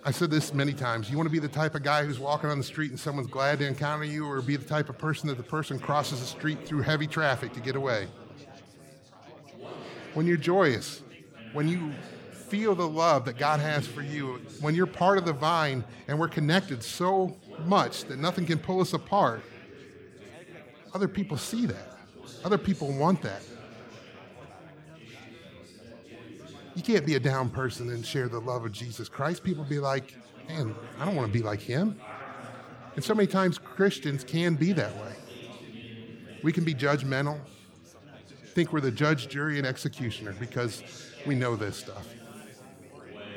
I said this many times. You want to be the type of guy who's walking on the street and someone's glad to encounter you or be the type of person that the person crosses the street through heavy traffic to get away. When you're joyous, when you Feel the love that God has for you when you're part of the vine and we're connected so much that nothing can pull us apart. Other people see that. Other people want that. You can't be a down person and share the love of Jesus Christ. People be like, man, I don't want to be like him. And so many times Christians can be that way. We can be judgmental, think we're the judge, jury, and executioner because we know this stuff.